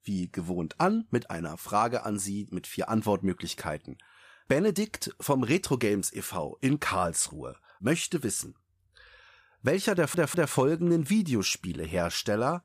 wie gewohnt an mit einer frage an sie mit vier antwortmöglichkeiten benedikt vom retro games ev in karlsruhe möchte wissen welcher der folgenden videospielehersteller